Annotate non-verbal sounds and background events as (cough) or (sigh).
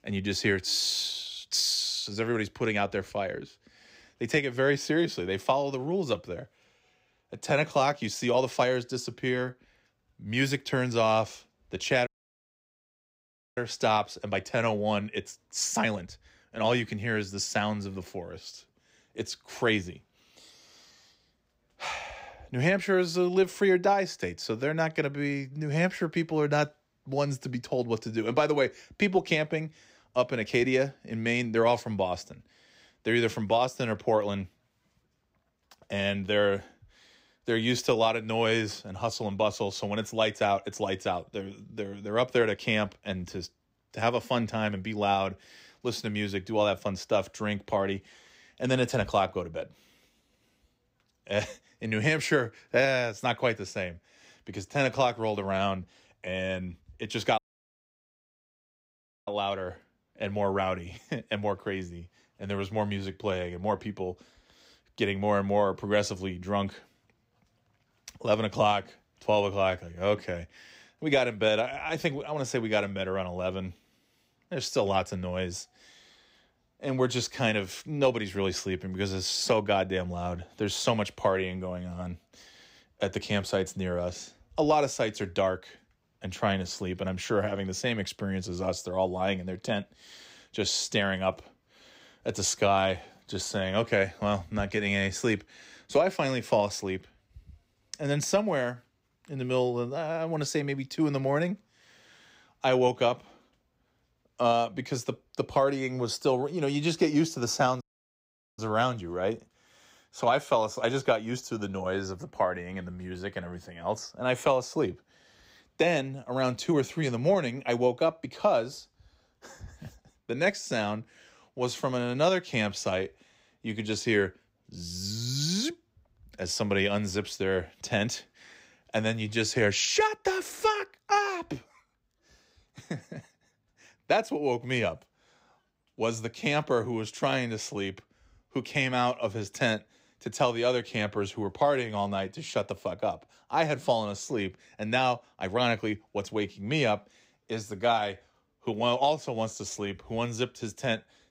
and you just hear it's, it's, as everybody's putting out their fires. They take it very seriously. They follow the rules up there. At ten o'clock, you see all the fires disappear music turns off the chatter stops and by 1001 it's silent and all you can hear is the sounds of the forest it's crazy (sighs) new hampshire is a live free or die state so they're not going to be new hampshire people are not ones to be told what to do and by the way people camping up in acadia in maine they're all from boston they're either from boston or portland and they're they're used to a lot of noise and hustle and bustle, so when it's lights out, it's lights out. They're they're they're up there to camp and to to have a fun time and be loud, listen to music, do all that fun stuff, drink, party, and then at ten o'clock go to bed. In New Hampshire, eh, it's not quite the same, because ten o'clock rolled around and it just got louder and more rowdy and more crazy, and there was more music playing and more people getting more and more progressively drunk. Eleven o'clock. 12 o'clock, like, okay. We got in bed. I, I think I want to say we got in bed around 11. There's still lots of noise. And we're just kind of, nobody's really sleeping because it's so goddamn loud. There's so much partying going on at the campsites near us. A lot of sites are dark and trying to sleep. And I'm sure having the same experience as us, they're all lying in their tent, just staring up at the sky, just saying, okay, well, not getting any sleep. So I finally fall asleep. And then somewhere, in the middle and I want to say maybe two in the morning, I woke up uh, because the the partying was still you know you just get used to the sounds around you, right? So I fell asleep. I just got used to the noise of the partying and the music and everything else and I fell asleep. Then around two or three in the morning, I woke up because (laughs) the next sound was from another campsite you could just hear as somebody unzips their tent. And then you just hear, shut the fuck up. (laughs) That's what woke me up was the camper who was trying to sleep, who came out of his tent to tell the other campers who were partying all night to shut the fuck up. I had fallen asleep. And now, ironically, what's waking me up is the guy who also wants to sleep, who unzipped his tent